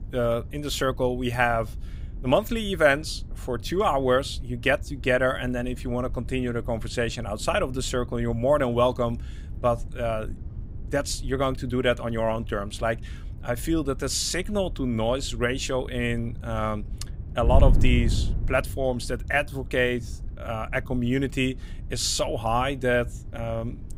uh, in the circle we have the monthly events for two hours, you get together and then if you want to continue the conversation outside of the circle, you're more than welcome. But uh that's you're going to do that on your own terms. Like I feel that the signal to noise ratio in um, a lot of these platforms that advocate uh, a community is so high that um,